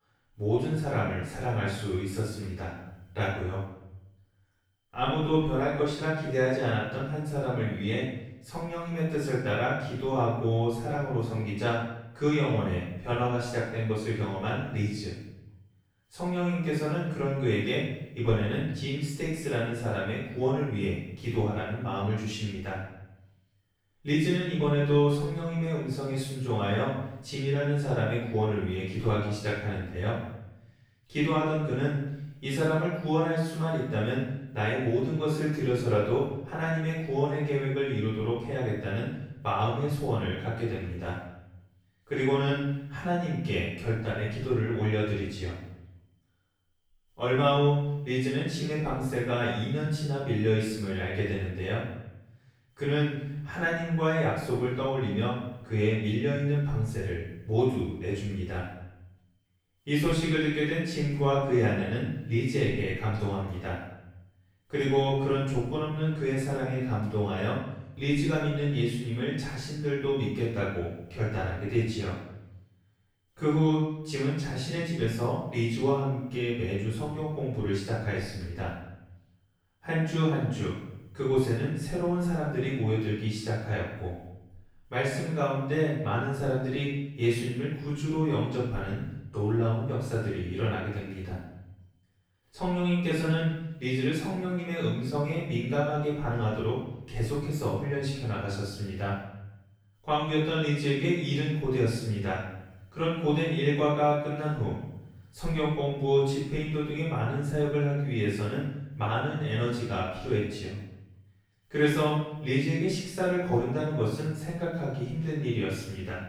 모든 사람을 사랑할 수 있었습니다.라고요. 아무도 변할 것이라 기대하지 않았던 한 사람을 위해 성령님의 뜻을 따라 기도하고 사랑으로 섬기자 그 영혼의 변화가 시작된 것을 경험한 리즈. 성령님께서는 그런 그에게 이번에는 짐 스테이크스라는 사람의 구원을 위해 기도하라는 마음을 주십니다. 리즈는 이번에도 성령님의 음성에 순종하여 짐이라는 사람의 구원을 위해 기도하기 시작하는데요. 기도하던 그는 이 사람을 구원할 수만 있다면 나의 모든 것을 들여서라도 하나님의 구원의 계획을 이루도록 해야겠다는 마음의 소원을 갖게 됩니다. 그리고는 하나님께 결단의 기도를 올려드리지요. 얼마 후 리즈는 짐의 방세가 2년치나 밀려 있음을 알게 되는데요. 그는 하나님과의 약속을 떠올리며 그의 밀려 있는 방세를 모두 내줍니다. 이 소식을 듣게 된 짐과 그의 아내는 리즈에게 감동합니다. 그리고 그런 조건 없는 그의 사랑에 감동하여 리즈가 믿는 예수님을 자신들도 믿겠다고 결단하게 되지요. 그후 짐은 자신의 집에서 리즈와 함께 매주 성경 공부를 시작하였습니다. 한주한주 한주 그곳에는 새로운 사람들이 모여들기 시작하였고, 말씀 가운데 많은 사람들이 예수님을 구주로 영접하는 놀라운 역사들이 일어나게 됩니다. 성령님께서는 리즈를 성령님의 음성에 민감하게 반응하도록 계속해서 훈련시켜 나가셨습니다. 광부였던 리즈에게 일은 고대였습니다. 그런 고된 일과가 끝난 후 성경 공부, 집회 인도 등의 많은 사역을 하기 위해서는 많은 에너지가 필요했지요. 그래서 리즈에게 식사를 거른다는 것은 생각하기 힘든 일이었습니다.